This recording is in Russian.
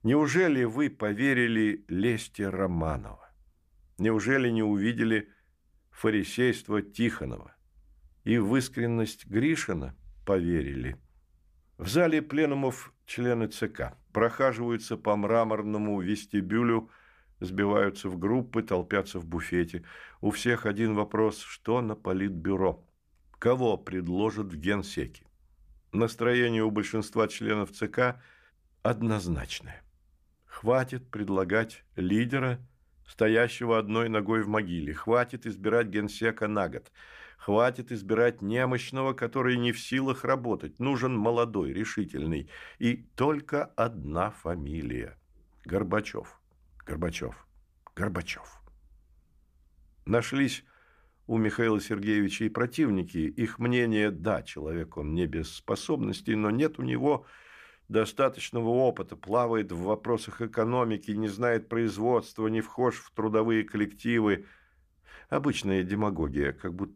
Неужели вы поверили Лесте Романова? Неужели не увидели фарисейство Тихонова? И в искренность Гришина поверили? В зале пленумов члены ЦК прохаживаются по мраморному вестибюлю сбиваются в группы, толпятся в буфете. У всех один вопрос, что на политбюро? Кого предложат в генсеке? Настроение у большинства членов ЦК однозначное. Хватит предлагать лидера, стоящего одной ногой в могиле. Хватит избирать генсека на год. Хватит избирать немощного, который не в силах работать. Нужен молодой, решительный. И только одна фамилия – Горбачев. Горбачев. Горбачев. Нашлись у Михаила Сергеевича и противники. Их мнение, да, человек он не без способностей, но нет у него достаточного опыта, плавает в вопросах экономики, не знает производства, не вхож в трудовые коллективы. Обычная демагогия, как